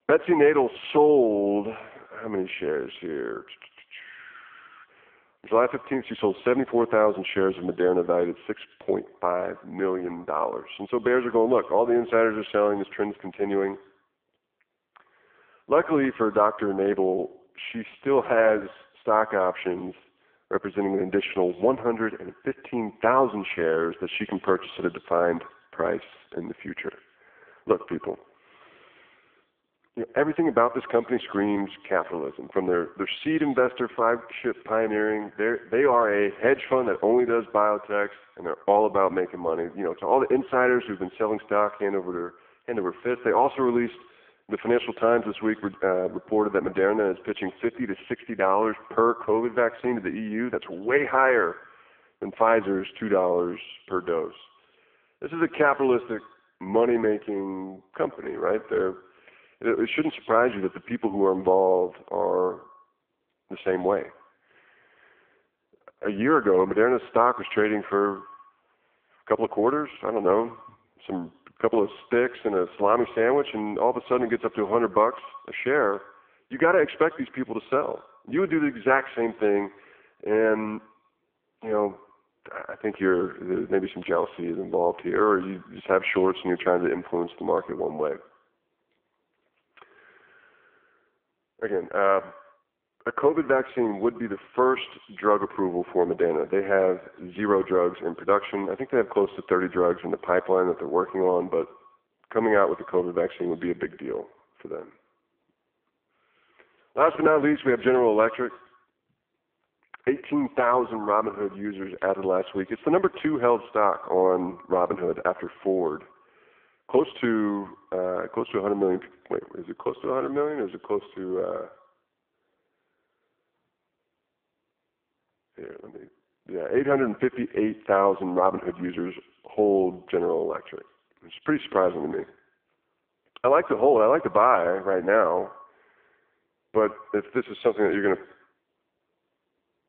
Betsy Nadel sold how many shares here? On July 15th, she sold 74,000 shares of Moderna valued at $6.5 million. And so bears are going, look, all the insiders are selling, this trend is continuing. Luckily for Dr. Nabel, she still has stock options representing an additional 115,000 shares that she can purchase at a defined price in the future. Look, people. You know, everything about this company screams capitalism from their their seed investor flagship pioneering they they are a hedge fund that only does biotechs, and they're all about making money, you know, to all the insiders who've been selling stock hand over to hand over fist. They also released the Financial Times this week re- uh, reported that Moderna is pitching $50 to $60 per COVID vaccine to the EU. That's way higher than Pfizer's $2 per dose. This is a capitalistic money making company, right? It, it shouldn't surprise you that the people who are involved are the same way. A year ago, Moderna's stock was trading for a couple of quarters, I don't know, some. Couple of sticks and a salami sandwich, and all of a sudden it gets up to a hundred bucks a share. you gotta expect these people to sell. You would do the exact same thing, and you know I think you're maybe some jealousy is involved here, or you just have shorts and you're trying to influence the market one way again uh a COVID vaccine would be the first drug approval for Medana. They have zero drugs in production. I think they have close to 30 drugs in the pipeline that they're working on, but coming out with a COVID vaccine would be a big deal for them. Last but not least, we have General Electric. 18,000 Robinhood users added last week. It's the number two held stock on Robinhood after Ford. Close to uh, close to 100 million people. Wait, is it close to 100 million or is it close to... Uh... Here, let me. Yeah, eight hundred and fifty-eight thousand Robinhood users hold General Electric, which is pretty surprising to me. I like to hold. I like to buy right now. But if this is something that you're gonna